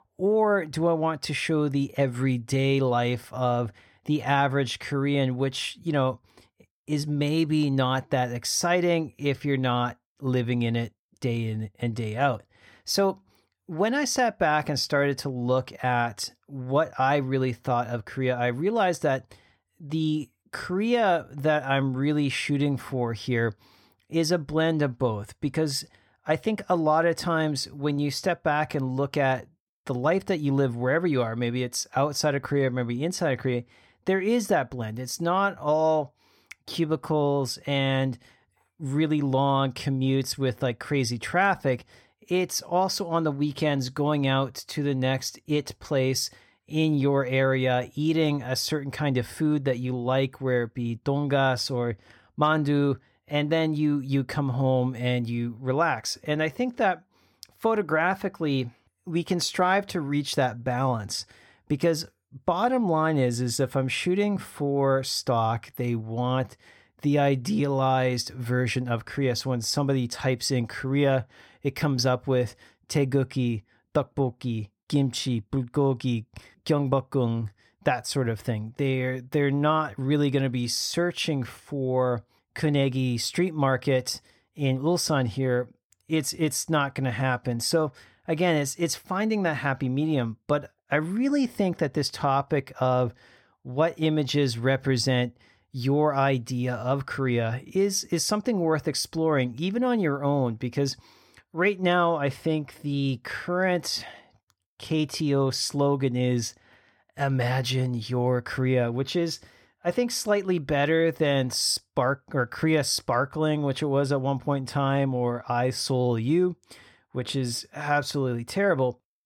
Or do I want to show the everyday life of the average Korean, which, you know, is maybe not that exciting if you're not living in it day in and day out? So when I sat back and started to look at what I really thought of Korea, I realized that the Korea that I'm really shooting for here is a blend of both because i think a lot of times when you step back and look at the life that you live wherever you are maybe it's outside of korea maybe inside of korea there is that blend it's not all cubicles and really long commutes with like crazy traffic it's also on the weekends going out to the next it place in your area eating a certain kind of food that you like where it be dongas or mandu and then you you come home and you relax and i think that photographically we can strive to reach that balance because bottom line is is if i'm shooting for stock they want the idealized version of korea So when somebody types in korea it comes up with tteokbokki, kimchi, bulgogi, kyongbokgung that sort of thing they they're not really going to be searching for Kunegi Street Market in Ulsan. Here, it's it's not going to happen. So again, it's it's finding that happy medium. But I really think that this topic of what images represent your idea of Korea is is something worth exploring, even on your own, because right now I think the current KTO slogan is "Imagine Your Korea," which is. I think slightly better than Spark or Korea Sparkling, which it was at one point in time, or I Soul You, which is absolutely terrible.